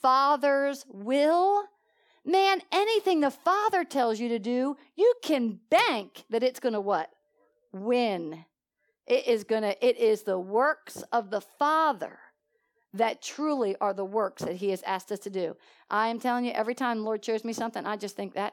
will man anything the father tells you to do you can bank that it's going to what win it is gonna it is the works of the father that truly are the works that he has asked us to do i am telling you every time the lord shows me something i just think that